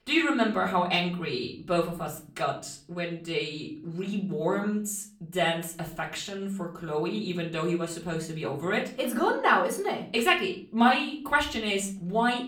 Do you remember how angry both of us got when they rewarmed Dan's affection for Chloe, even though he was supposed to be over it? It's gone now, isn't it? Exactly. My question is why